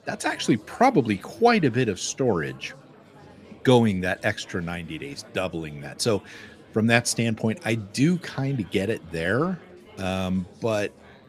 that's actually probably quite a bit of storage going that extra 90 days doubling that. So from that standpoint, I do kind of get it there, um, but